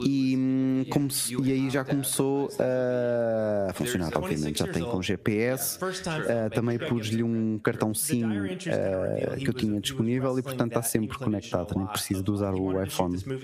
E, como, e aí já começou uh, a funcionar, obviamente já tem com GPS, uh, também pus-lhe um cartão SIM uh, que eu tinha disponível e portanto está sempre conectado, nem precisa de usar o iPhone